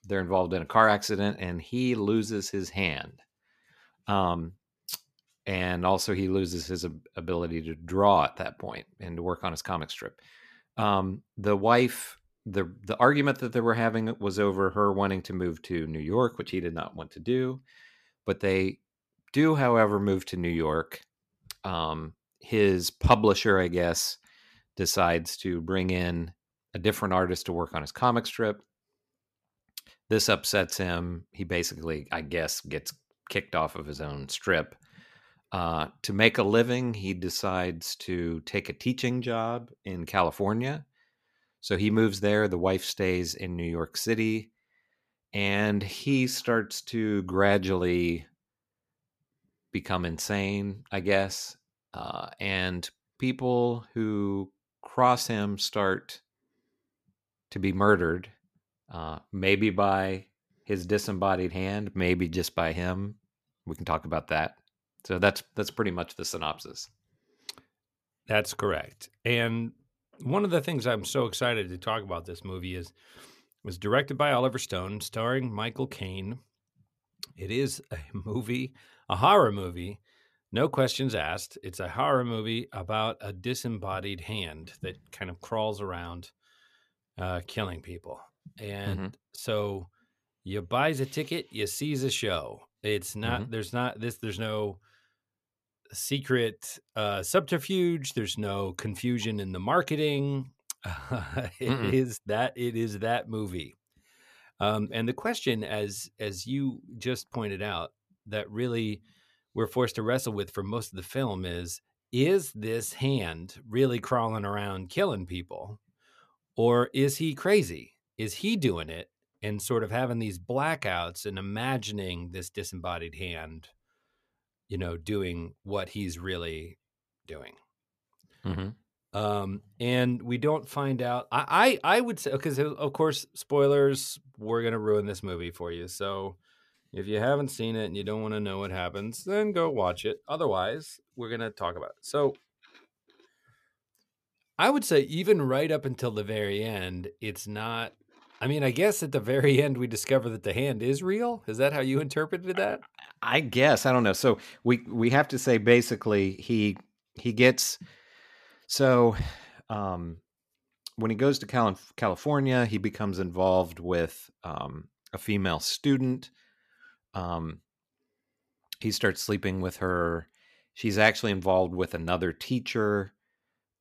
they're involved in a car accident and he loses his hand. Um. And also he loses his ability to draw at that point and to work on his comic strip. Um, the wife the the argument that they were having was over her wanting to move to New York, which he did not want to do. but they do, however, move to New York. Um, his publisher, I guess, decides to bring in a different artist to work on his comic strip. This upsets him. He basically, I guess, gets kicked off of his own strip. Uh, to make a living, he decides to take a teaching job in California. So he moves there. The wife stays in New York City. And he starts to gradually become insane, I guess. Uh, and people who cross him start to be murdered, uh, maybe by his disembodied hand, maybe just by him. We can talk about that. So that's that's pretty much the synopsis. That's correct. And one of the things I'm so excited to talk about this movie is it was directed by Oliver Stone, starring Michael Caine. It is a movie, a horror movie, no questions asked. It's a horror movie about a disembodied hand that kind of crawls around uh, killing people. And mm-hmm. so you buys a ticket, you see a show. It's not, mm-hmm. there's not this, there's no, Secret uh, subterfuge there's no confusion in the marketing uh, it is that it is that movie. Um, and the question as as you just pointed out that really we're forced to wrestle with for most of the film is is this hand really crawling around killing people or is he crazy? Is he doing it and sort of having these blackouts and imagining this disembodied hand? You know, doing what he's really doing, mm-hmm. um, and we don't find out. I, I, I would say, because of course, spoilers. We're gonna ruin this movie for you. So, if you haven't seen it and you don't want to know what happens, then go watch it. Otherwise, we're gonna talk about. It. So, I would say, even right up until the very end, it's not. I mean, I guess at the very end we discover that the hand is real. Is that how you interpreted that? I guess I don't know. So we we have to say basically he he gets so um, when he goes to California, he becomes involved with um, a female student. Um, he starts sleeping with her. She's actually involved with another teacher.